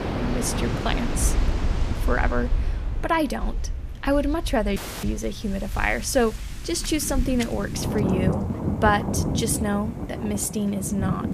mist your plants forever. But I don't. I would much rather use a humidifier. So, just choose something that works for you. But just know that misting is